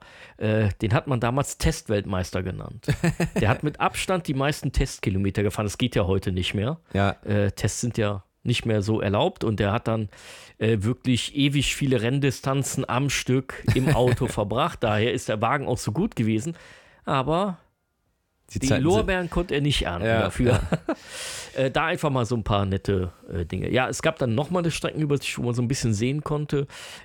äh, den hat man damals Testweltmeister genannt. der hat mit Abstand die meisten Testkilometer gefahren. Das geht ja heute nicht mehr. Ja. Äh, Tests sind ja. Nicht mehr so erlaubt und der hat dann äh, wirklich ewig viele Renndistanzen am Stück im Auto verbracht. Daher ist der Wagen auch so gut gewesen. Aber die den Lorbeeren konnte er nicht an. Ja. dafür. äh, da einfach mal so ein paar nette äh, Dinge. Ja, es gab dann nochmal eine Streckenübersicht, wo man so ein bisschen sehen konnte,